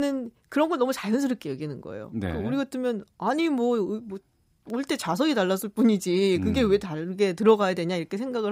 you know, you know, you know, 우리가 k 면 아니 뭐뭐올때좌이이 달랐을 뿐이지 그게 음. 왜다 k 게 들어가야 되냐 이렇게